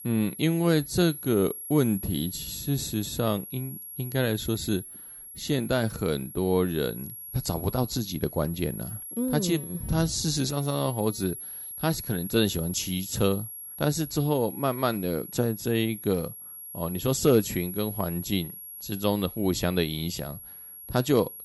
，因为这个问题，事实上应应该来说是。现代很多人他找不到自己的关键呐、啊嗯，他其实他事实上，上那猴子，他可能真的喜欢骑车，但是之后慢慢的，在这一个哦，你说社群跟环境之中的互相的影响，他就